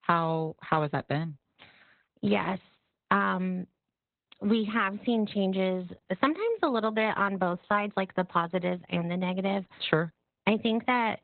how how has that been yes um we have seen changes, sometimes a little bit on both sides, like the positive and the negative. Sure. I think that